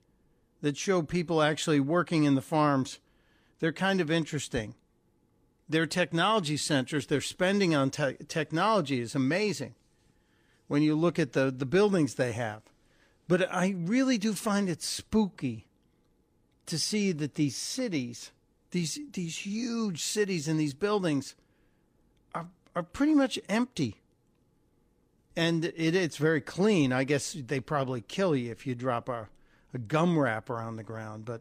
that show people actually working in the farms. They're kind of interesting. Their technology centers, their spending on te- technology is amazing when you look at the, the buildings they have. But I really do find it spooky to see that these cities, these, these huge cities and these buildings, are, are pretty much empty. And it, it's very clean. I guess they probably kill you if you drop a, a gum wrapper on the ground. But